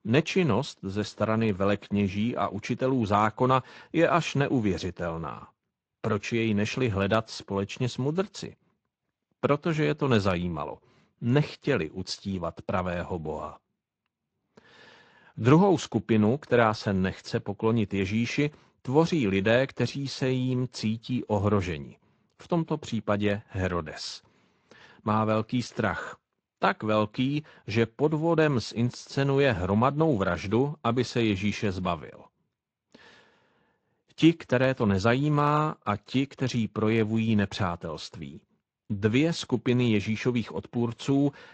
Nečinnost ze strany velekněží a učitelů zákona je až neuvěřitelná. Proč jej nešli hledat společně s mudrci? Protože je to nezajímalo. Nechtěli uctívat pravého boha. Druhou skupinu, která se nechce poklonit Ježíši, tvoří lidé, kteří se jim cítí ohroženi. V tomto případě Herodes. Má velký strach. Tak velký, že podvodem zinscenuje hromadnou vraždu, aby se Ježíše zbavil. Ti, které to nezajímá a ti, kteří projevují nepřátelství. Dvě skupiny Ježíšových odpůrců,